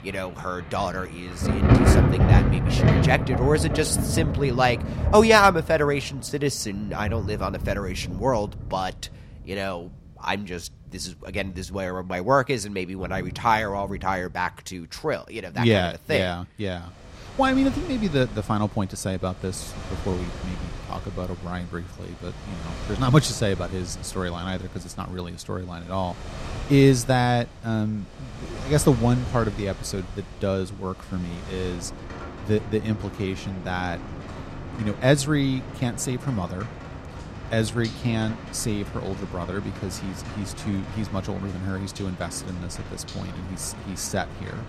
You know, her daughter is into something that maybe she rejected, or is it just simply like, oh, yeah, I'm a Federation citizen, I don't live on a Federation world, but you know, I'm just this is again, this is where my work is, and maybe when I retire, I'll retire back to Trill, you know, that yeah, kind of a thing. Yeah, yeah, yeah. Well, I mean, I think maybe the, the final point to say about this before we maybe talk about O'Brien briefly, but you know, there's not much to say about his storyline either because it's not really a storyline at all. Is that um, I guess the one part of the episode that does work for me is the the implication that you know Esri can't save her mother. Esri can't save her older brother because he's he's too he's much older than her. He's too invested in this at this point, and he's he's set here.